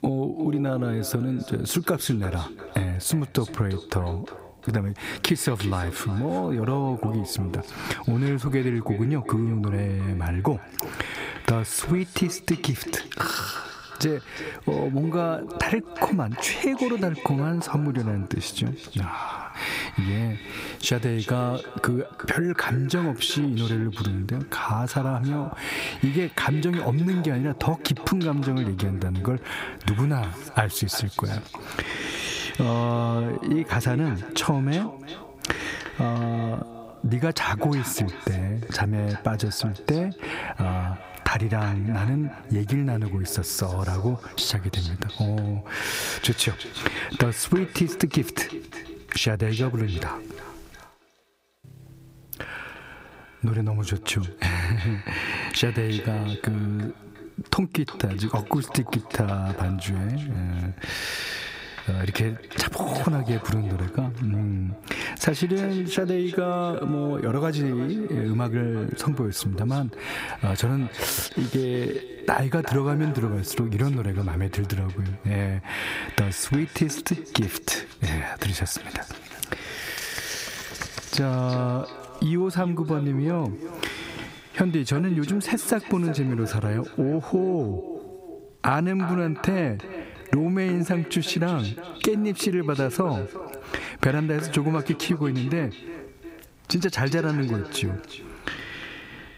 어, 우리나라에서는 술값을 내라, 네, 스무스 오퍼레이터. 그다음에 Kiss of Life 뭐 여러 곡이 있습니다. 오늘 소개해드릴 곡은요 그 노래 말고 The Sweetest Gift. 아, 이제 뭐 뭔가 달콤한 최고로 달콤한 선물이라는 뜻이죠. 아, 이게 샤데이가그별 감정 없이 이 노래를 부르는데요 가사라 하며 이게 감정이 없는 게 아니라 더 깊은 감정을 얘기한다는 걸 누구나 알수 있을 거예요. 어이 가사는 처음에 어 네가 자고 있을 때 잠에 빠졌을 때아 달이랑 어, 나는 얘기를 나누고 있었어라고 시작이 됩니다. 어 좋죠. The sweetest gift 샤데이가 부릅니다. 노래 너무 좋죠. 샤데이가 그 통기타 즉 어쿠스틱 기타 반주에. 예. 이렇게 차분하게 부르는 노래가 음 사실은 샤데이가 뭐 여러 가지 음악을 선보였습니다만 아, 저는 이게 나이가 들어가면 들어갈수록 이런 노래가 마음에 들더라고요 예. The Sweetest Gift 예, 들으셨습니다 자 2539번님이요 현디 저는 요즘 새싹 보는 재미로 살아요 오호 아는 분한테 로메인 상추 씨랑 깻잎 씨를 받아서 베란다에서 조그맣게 키우고 있는데 진짜 잘 자라는 거 있죠.